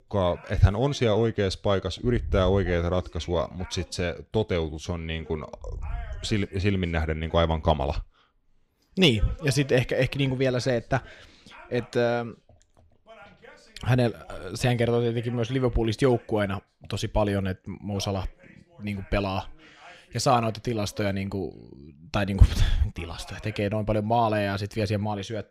että hän on siellä oikeassa paikassa, yrittää oikeita ratkaisua, mutta sitten se toteutus on niin kuin silmin nähden niin kuin aivan kamala. Niin, ja sitten ehkä, ehkä niin kuin vielä se, että, että hänellä, sehän kertoo tietenkin myös Liverpoolista joukkueena tosi paljon, että Mousala niin pelaa ja saa noita tilastoja, niin kuin, tai niin kuin, tilastoja, tekee noin paljon maaleja ja sitten vie siihen